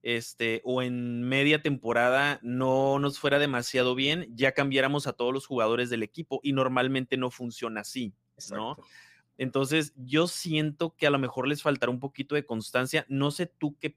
este o en media temporada no nos fuera demasiado bien, ya cambiáramos a todos los jugadores del equipo y normalmente no funciona así, Exacto. ¿no? Entonces, yo siento que a lo mejor les faltará un poquito de constancia. No sé tú qué